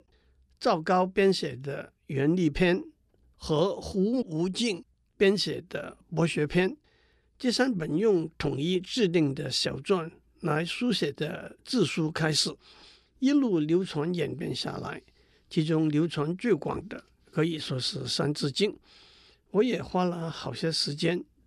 》。赵高编写的《圆例篇》和胡无敬编写的《博学篇》，这三本用统一制定的小篆来书写的字书开始，一路流传演变下来。其中流传最广的可以说是《三字经》，我也花了好些时间